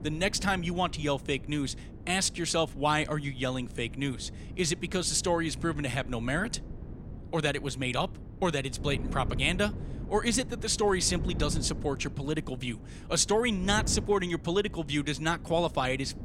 the next time you want to yell fake news, ask yourself why are you yelling fake news? Is it because the story is proven to have no merit? Or that it was made up? Or that it's blatant propaganda? Or is it that the story simply doesn't support your political view? A story not supporting your political view does not qualify it as